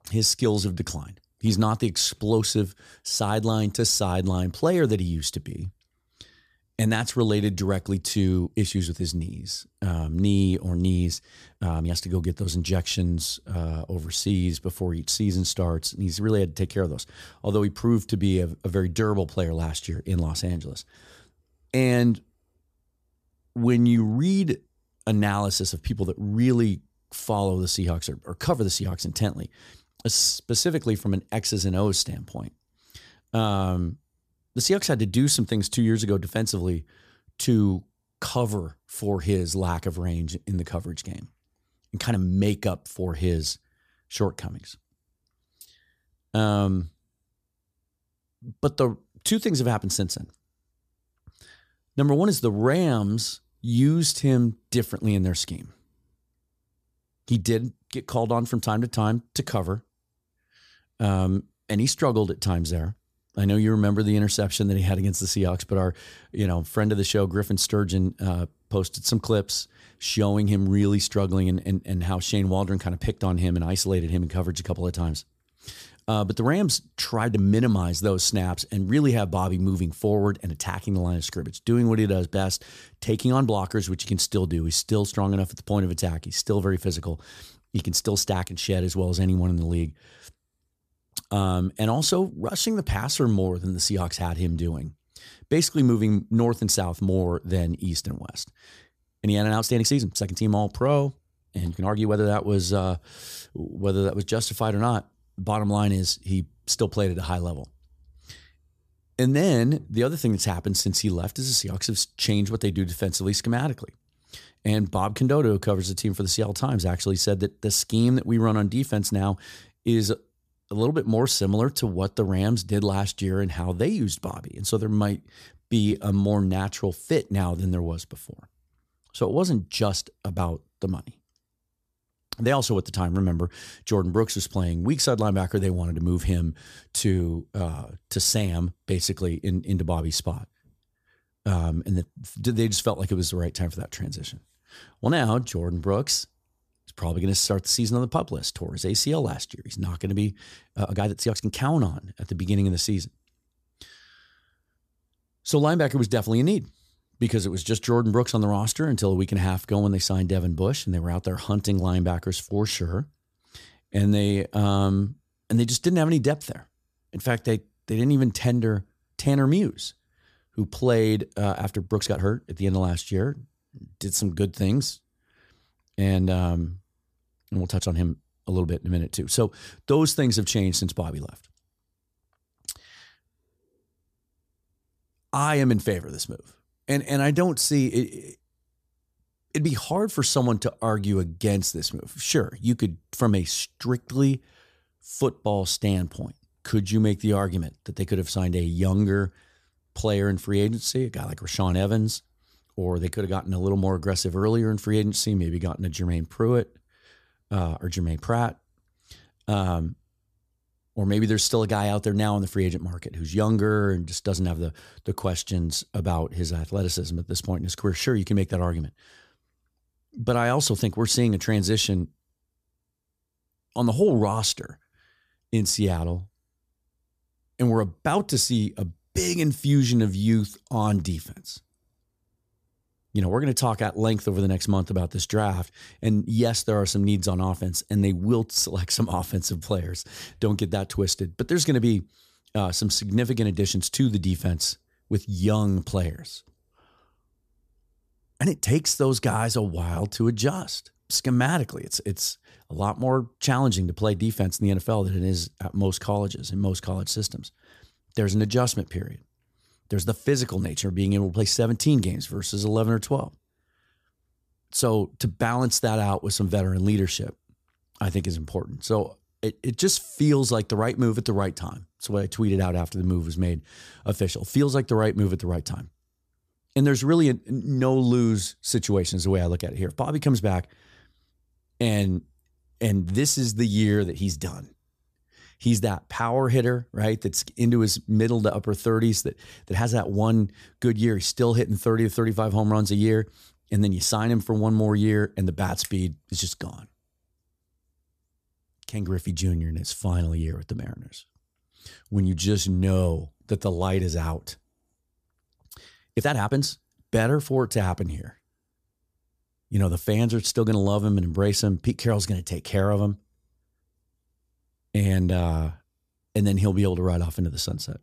his skills have declined. He's not the explosive sideline to sideline player that he used to be. And that's related directly to issues with his knees, um, knee or knees. Um, he has to go get those injections uh, overseas before each season starts. And he's really had to take care of those, although he proved to be a, a very durable player last year in Los Angeles. And when you read analysis of people that really follow the Seahawks or, or cover the Seahawks intently, uh, specifically from an X's and O's standpoint, um, the Seahawks had to do some things two years ago defensively to cover for his lack of range in the coverage game. Kind of make up for his shortcomings, um, but the two things have happened since then. Number one is the Rams used him differently in their scheme. He did get called on from time to time to cover, um, and he struggled at times there. I know you remember the interception that he had against the Seahawks, but our you know friend of the show Griffin Sturgeon uh, posted some clips showing him really struggling and, and and how shane waldron kind of picked on him and isolated him in coverage a couple of times uh, but the rams tried to minimize those snaps and really have bobby moving forward and attacking the line of scrimmage doing what he does best taking on blockers which he can still do he's still strong enough at the point of attack he's still very physical he can still stack and shed as well as anyone in the league um, and also rushing the passer more than the seahawks had him doing basically moving north and south more than east and west and he had an outstanding season, second team All-Pro, and you can argue whether that was uh, whether that was justified or not. Bottom line is he still played at a high level. And then the other thing that's happened since he left is the Seahawks have changed what they do defensively schematically. And Bob Condoto, who covers the team for the Seattle Times, actually said that the scheme that we run on defense now is. A little bit more similar to what the Rams did last year and how they used Bobby, and so there might be a more natural fit now than there was before. So it wasn't just about the money. They also, at the time, remember Jordan Brooks was playing weak side linebacker. They wanted to move him to uh, to Sam, basically, in into Bobby's spot, um, and the, they just felt like it was the right time for that transition. Well, now Jordan Brooks. He's probably going to start the season on the pup list. tore his ACL last year. He's not going to be uh, a guy that the Seahawks can count on at the beginning of the season. So linebacker was definitely a need because it was just Jordan Brooks on the roster until a week and a half ago when they signed Devin Bush and they were out there hunting linebackers for sure. And they um, and they just didn't have any depth there. In fact, they they didn't even tender Tanner Muse, who played uh, after Brooks got hurt at the end of last year, did some good things. And um, and we'll touch on him a little bit in a minute too. So those things have changed since Bobby left. I am in favor of this move, and and I don't see it, it'd be hard for someone to argue against this move. Sure, you could from a strictly football standpoint, could you make the argument that they could have signed a younger player in free agency, a guy like Rashawn Evans? Or they could have gotten a little more aggressive earlier in free agency, maybe gotten a Jermaine Pruitt uh, or Jermaine Pratt. Um, or maybe there's still a guy out there now in the free agent market who's younger and just doesn't have the, the questions about his athleticism at this point in his career. Sure, you can make that argument. But I also think we're seeing a transition on the whole roster in Seattle. And we're about to see a big infusion of youth on defense. You know, we're going to talk at length over the next month about this draft and yes there are some needs on offense and they will select some offensive players don't get that twisted but there's going to be uh, some significant additions to the defense with young players and it takes those guys a while to adjust schematically it's, it's a lot more challenging to play defense in the nfl than it is at most colleges in most college systems there's an adjustment period there's the physical nature of being able to play 17 games versus 11 or 12. So to balance that out with some veteran leadership, I think is important. So it, it just feels like the right move at the right time. That's what I tweeted out after the move was made official. Feels like the right move at the right time. And there's really a no lose situations the way I look at it here. If Bobby comes back and and this is the year that he's done. He's that power hitter, right? That's into his middle to upper thirties. That that has that one good year. He's still hitting thirty or thirty-five home runs a year, and then you sign him for one more year, and the bat speed is just gone. Ken Griffey Jr. in his final year with the Mariners. When you just know that the light is out. If that happens, better for it to happen here. You know the fans are still going to love him and embrace him. Pete Carroll's going to take care of him. And uh, and then he'll be able to ride off into the sunset.